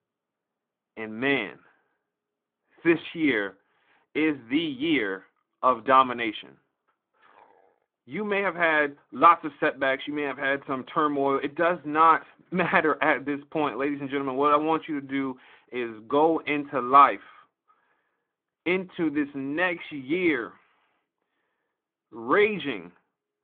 and man this year is the year of domination. You may have had lots of setbacks, you may have had some turmoil. It does not matter at this point, ladies and gentlemen. What I want you to do is go into life into this next year raging,